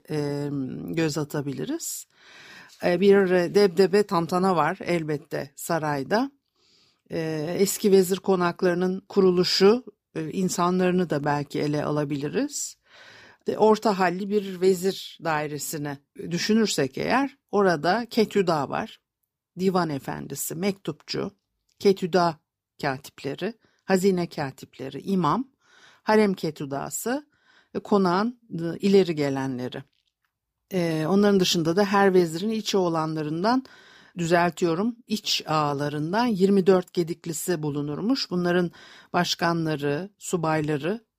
göz atabiliriz bir debdebe tantana var elbette sarayda. Eski vezir konaklarının kuruluşu insanlarını da belki ele alabiliriz. Orta halli bir vezir dairesini düşünürsek eğer orada Ketüda var. Divan efendisi, mektupçu, Ketüda katipleri, hazine katipleri, imam, harem Ketüda'sı, konağın ileri gelenleri onların dışında da her vezirin oğlanlarından düzeltiyorum iç ağlarından 24 gediklisi bulunurmuş. Bunların başkanları, subayları,